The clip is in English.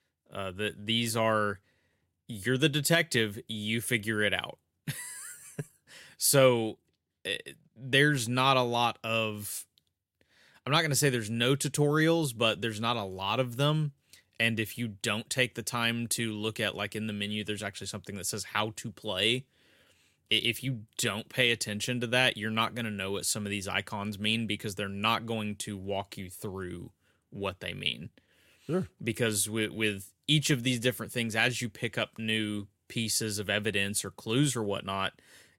That these are you're the detective you figure it out so it, there's not a lot of. I'm not going to say there's no tutorials, but there's not a lot of them. And if you don't take the time to look at, like in the menu, there's actually something that says how to play. If you don't pay attention to that, you're not going to know what some of these icons mean because they're not going to walk you through what they mean. Sure. Because with, with each of these different things, as you pick up new pieces of evidence or clues or whatnot,